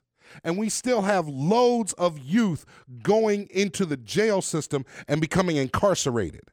and we still have loads of youth going into the jail system and becoming incarcerated.